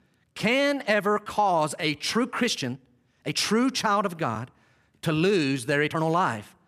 can ever cause a true Christian, a true child of God, to lose their eternal life.